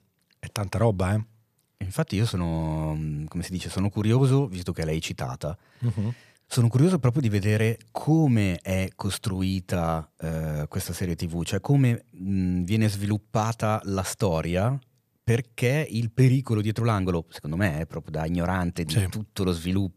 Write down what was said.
è tanta roba, eh. Infatti, io sono, come si dice, sono curioso, visto che l'hai citata, uh-huh. sono curioso proprio di vedere come è costruita eh, questa serie TV, cioè come mh, viene sviluppata la storia. Perché il pericolo dietro l'angolo, secondo me, è proprio da ignorante di sì. tutto lo